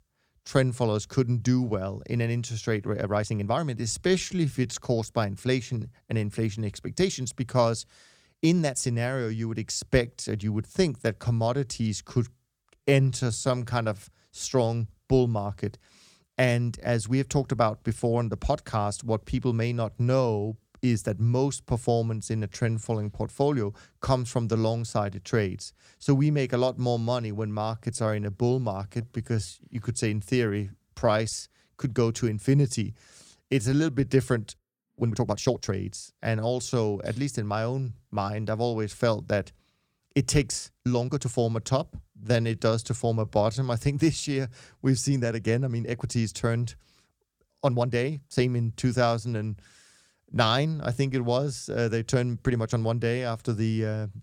trend followers couldn't do well in an interest rate r- rising environment, especially if it's caused by inflation and inflation expectations, because in that scenario, you would expect and you would think that commodities could. Enter some kind of strong bull market, and as we have talked about before in the podcast, what people may not know is that most performance in a trend following portfolio comes from the long sided trades. So we make a lot more money when markets are in a bull market because you could say, in theory, price could go to infinity. It's a little bit different when we talk about short trades, and also, at least in my own mind, I've always felt that it takes longer to form a top. Than it does to form a bottom. I think this year we've seen that again. I mean equities turned on one day, same in 2009. I think it was. Uh, they turned pretty much on one day after the